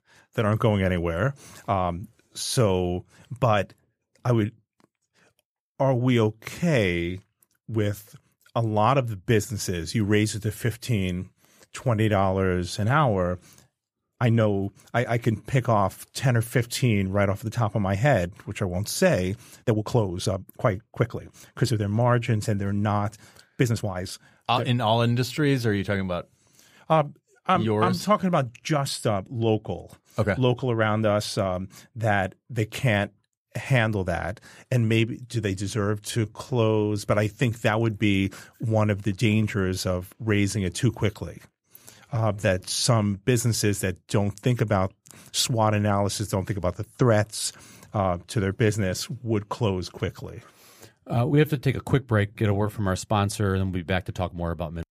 that aren't going anywhere. Um, so, but I would. Are we okay with a lot of the businesses? You raise it to $15, $20 an hour. I know I, I can pick off 10 or 15 right off the top of my head, which I won't say, that will close uh, quite quickly because of their margins and they're not business wise. Uh, in all industries, or are you talking about? Uh, I'm, I'm talking about just uh, local, okay. local around us um, that they can't handle that. And maybe do they deserve to close? But I think that would be one of the dangers of raising it too quickly. Uh, that some businesses that don't think about SWOT analysis, don't think about the threats uh, to their business, would close quickly. Uh, we have to take a quick break, get a word from our sponsor, and then we'll be back to talk more about men